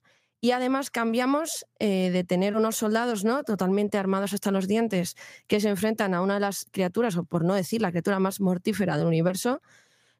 Y además cambiamos eh, de tener unos soldados ¿no? totalmente armados hasta los dientes que se enfrentan a una de las criaturas, o por no decir la criatura más mortífera del universo,